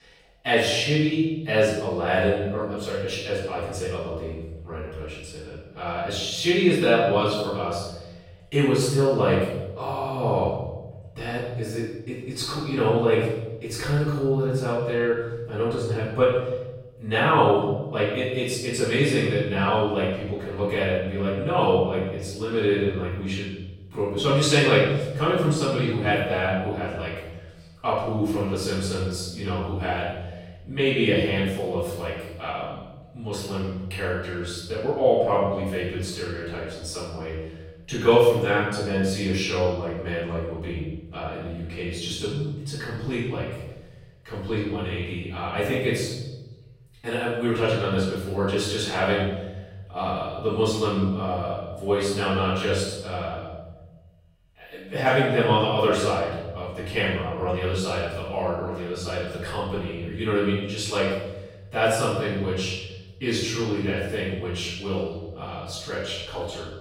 as shitty as Aladdin, or I'm uh, sorry, as, as I can say Aladdin, right? I probably should say that. Uh, as shitty as that was for us, it was still like, oh, that is a, it. It's cool. You know, like, it's kind of cool that it's out there. I know it doesn't have, but now. Like it, it's it's amazing that now like people can look at it and be like no like it's limited and like we should grow. So I'm just saying like coming from somebody who had that who had like a who from the Simpsons you know who had maybe a handful of like um Muslim characters that were all probably vapid stereotypes in some way to go from that to then see a show like Man Like Mobeen uh, in the UK it's just a it's a complete like complete 180. Uh, I think it's and I, we were touching on this before just, just having uh, the Muslim uh, voice now, not just uh, having them on the other side of the camera or on the other side of the art or on the other side of the company, or you know what I mean? Just like that's something which is truly that thing which will uh, stretch culture,